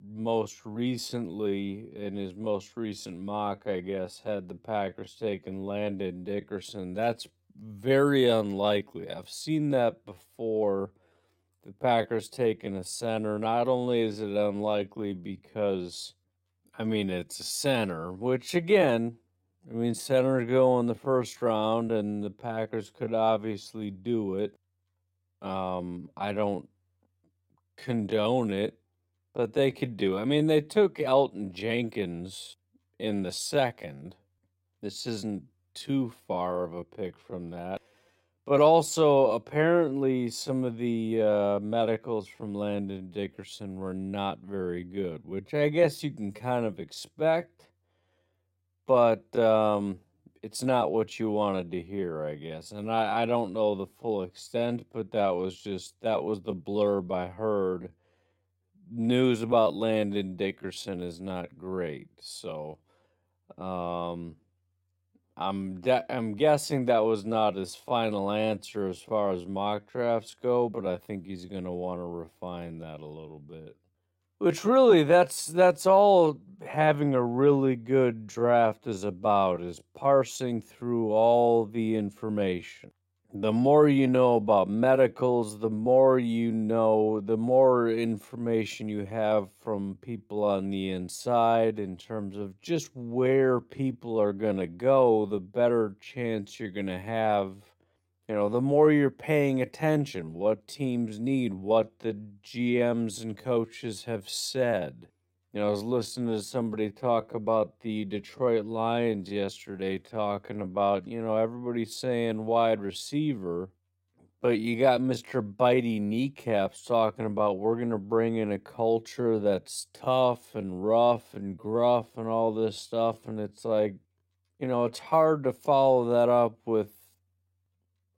Most recently, in his most recent mock, I guess had the Packers taken Landon Dickerson. That's very unlikely. I've seen that before. The Packers taking a center. Not only is it unlikely because I mean it's a center, which again I mean center to go in the first round, and the Packers could obviously do it. Um, I don't condone it, but they could do. It. I mean they took Elton Jenkins in the second. This isn't too far of a pick from that. But also apparently some of the uh, medicals from Landon Dickerson were not very good, which I guess you can kind of expect. But, um, it's not what you wanted to hear, I guess. And I, I don't know the full extent, but that was just that was the blurb I heard. News about Landon Dickerson is not great. So um, I'm, de- I'm guessing that was not his final answer as far as mock drafts go, but I think he's going to want to refine that a little bit. Which really, that's that's all having a really good draft is about, is parsing through all the information. The more you know about medicals, the more you know, the more information you have from people on the inside, in terms of just where people are going to go, the better chance you're going to have. You know, the more you're paying attention, what teams need, what the GMs and coaches have said. You know, I was listening to somebody talk about the Detroit Lions yesterday talking about, you know, everybody's saying wide receiver, but you got Mr. Bitey Kneecaps talking about we're going to bring in a culture that's tough and rough and gruff and all this stuff. And it's like, you know, it's hard to follow that up with